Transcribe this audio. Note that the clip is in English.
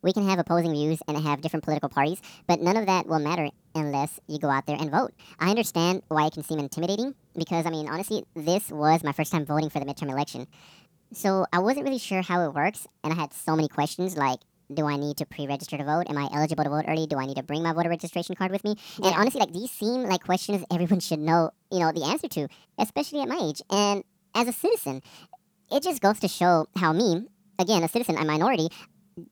We can have opposing views and have different political parties, but none of that will matter unless you go out there and vote. I understand why it can seem intimidating because, I mean, honestly, this was my first time voting for the midterm election. So I wasn't really sure how it works, and I had so many questions like, do I need to pre-register to vote? Am I eligible to vote early? Do I need to bring my voter registration card with me? Yeah. And honestly like these seem like questions everyone should know, you know, the answer to, especially at my age and as a citizen. It just goes to show how me, again, a citizen, a minority,